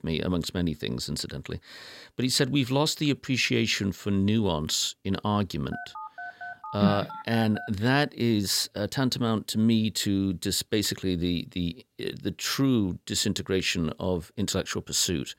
me amongst many things, incidentally. But he said we've lost the appreciation for nuance in argument, mm-hmm. uh, and that is uh, tantamount to me to just basically the the the true disintegration of intellectual pursuit.